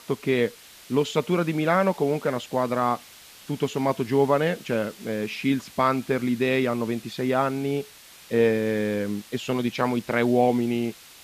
che l'ossatura di Milano, comunque, è una squadra tutto sommato giovane: Cioè, eh, Shields, Panther, Lidei hanno 26 anni eh, e sono diciamo, i tre uomini